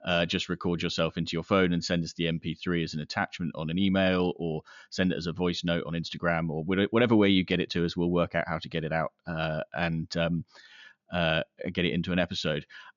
uh, just record yourself into your phone and send us the mp3 as an attachment on an email or send it as a voice note on instagram or whatever way you get it to us we'll work out how to get it out uh, and um, uh, get it into an episode.